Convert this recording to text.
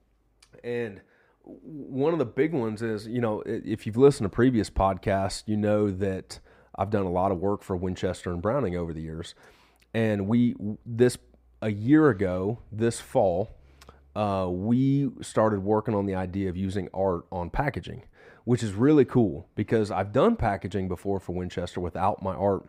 And one of the big ones is, you know, if you've listened to previous podcasts, you know that I've done a lot of work for Winchester and Browning over the years. And we, this, a year ago, this fall, uh, we started working on the idea of using art on packaging, which is really cool because I've done packaging before for Winchester without my art.